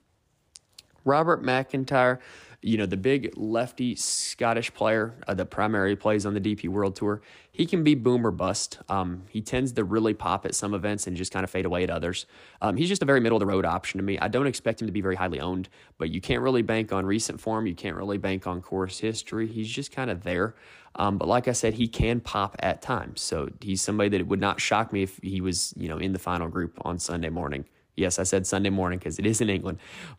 Robert McIntyre, you know, the big lefty Scottish player, uh, the primary plays on the DP World Tour. He can be boom or bust. Um, He tends to really pop at some events and just kind of fade away at others. Um, He's just a very middle of the road option to me. I don't expect him to be very highly owned, but you can't really bank on recent form. You can't really bank on course history. He's just kind of there. Um, But like I said, he can pop at times. So he's somebody that would not shock me if he was, you know, in the final group on Sunday morning. Yes, I said Sunday morning because it is in England.